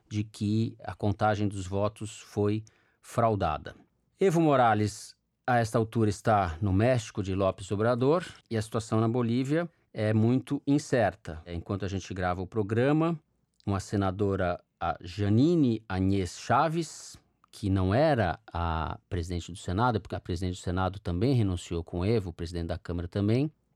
de que a contagem dos votos foi fraudada. Evo Morales, a esta altura, está no México de Lopes Obrador e a situação na Bolívia é muito incerta. Enquanto a gente grava o programa, uma senadora. A Janine Agnes Chaves, que não era a presidente do Senado, porque a presidente do Senado também renunciou com o Evo, o presidente da Câmara também,